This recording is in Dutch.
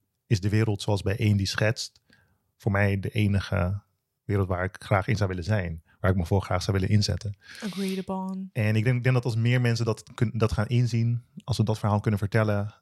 is de wereld zoals bij één die schetst. Voor mij de enige wereld waar ik graag in zou willen zijn, waar ik me voor graag zou willen inzetten. Agreed upon. En ik denk, ik denk dat als meer mensen dat kunnen dat gaan inzien, als we dat verhaal kunnen vertellen.